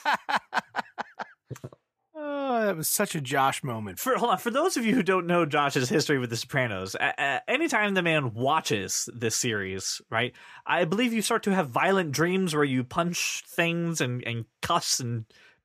Oh, that was such a Josh moment for, hold on, For those of you who don't know Josh's history with the Sopranos, a, a, anytime the man watches this series, right? I believe you start to have violent dreams where you punch things and, and cuss and